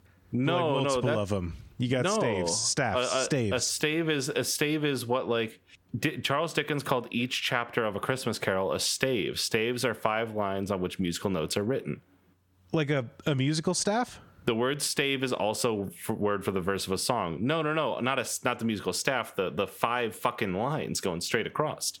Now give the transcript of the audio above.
no, with, like, multiple no, that... of them. You got no. staves, staff, staves. A stave is a stave is what like di- Charles Dickens called each chapter of A Christmas Carol. A stave. Staves are five lines on which musical notes are written. Like a, a musical staff. The word stave is also for, word for the verse of a song. No, no, no, not a not the musical staff. The, the five fucking lines going straight across.